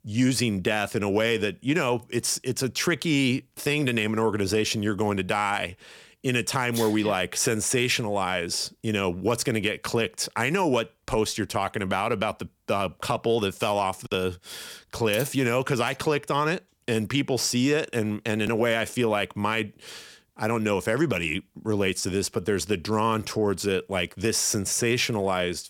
using death in a way that you know it's it's a tricky thing to name an organization you're going to die in a time where we like sensationalize you know what's going to get clicked i know what post you're talking about about the, the couple that fell off the cliff you know because i clicked on it and people see it and and in a way i feel like my i don't know if everybody relates to this but there's the drawn towards it like this sensationalized